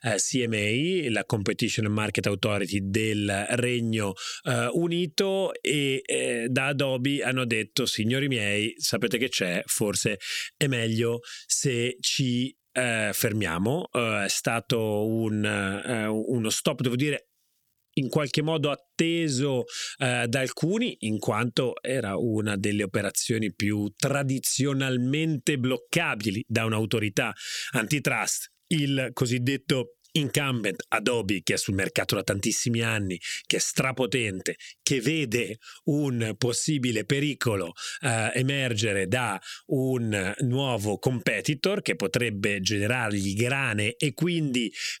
eh, CMA la Competition and Market Authority del Regno eh, Unito e eh, da adobe hanno detto signori miei sapete che c'è forse è meglio se ci eh, fermiamo eh, è stato un, eh, uno stop devo dire in qualche modo atteso eh, da alcuni in quanto era una delle operazioni più tradizionalmente bloccabili da un'autorità antitrust il cosiddetto Incumbent Adobe che è sul mercato da tantissimi anni, che è strapotente, che vede un possibile pericolo eh, emergere da un nuovo competitor che potrebbe generargli grane e quindi